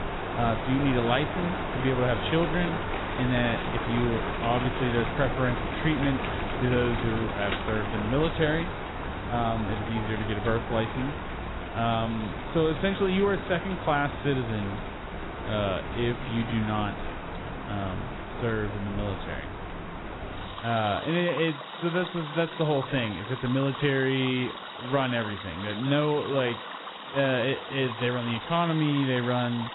Uh, so, you need a license to be able to have children. And that, if you obviously there's preferential treatment to those who have served in the military, um, it is easier to get a birth license. Um, so, essentially, you are a second class citizen uh, if you do not um, serve in the military. Uh, and it, it, so that's that's the whole thing. Is that the military run everything? That no, like uh, it, it, they run the economy. They run